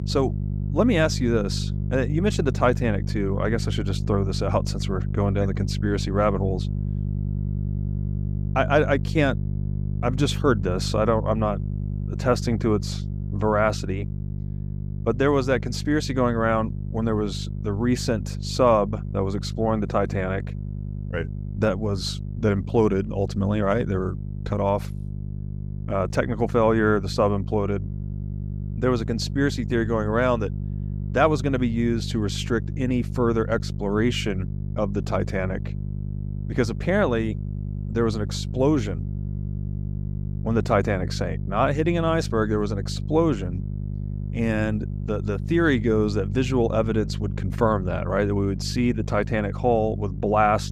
so let me ask you this uh, you mentioned the titanic too i guess i should just throw this out since we're going down the conspiracy rabbit holes I, I, I can't i've just heard this i don't i'm not attesting to its veracity but there was that conspiracy going around when there was the recent sub that was exploring the titanic right that was that imploded ultimately right there were Cut off. Uh, technical failure, the sub imploded. There was a conspiracy theory going around that that was going to be used to restrict any further exploration of the Titanic because apparently there was an explosion when the Titanic sank. Not hitting an iceberg, there was an explosion. And the, the theory goes that visual evidence would confirm that, right? That we would see the Titanic hull with